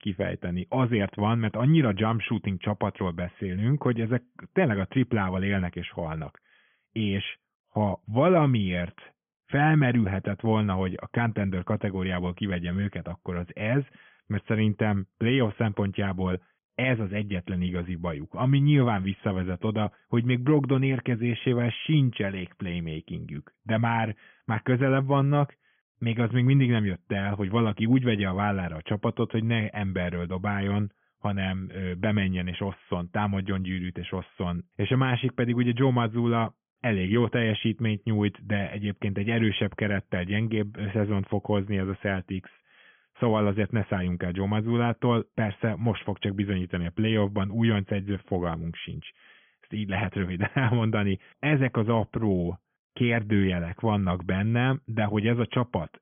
kifejteni. Azért van, mert annyira jump shooting csapatról beszélünk, hogy ezek tényleg a triplával élnek és halnak. És ha valamiért felmerülhetett volna, hogy a contender kategóriából kivegyem őket, akkor az ez, mert szerintem playoff szempontjából ez az egyetlen igazi bajuk, ami nyilván visszavezet oda, hogy még Brogdon érkezésével sincs elég playmakingük, de már, már közelebb vannak, még az még mindig nem jött el, hogy valaki úgy vegye a vállára a csapatot, hogy ne emberről dobáljon, hanem bemenjen és osszon, támadjon gyűrűt és osszon. És a másik pedig ugye Joe Mazzulla elég jó teljesítményt nyújt, de egyébként egy erősebb kerettel gyengébb szezont fog hozni ez a Celtics szóval azért ne szálljunk el Joe persze most fog csak bizonyítani a playoffban, ban edző fogalmunk sincs. Ezt így lehet röviden elmondani. Ezek az apró kérdőjelek vannak bennem, de hogy ez a csapat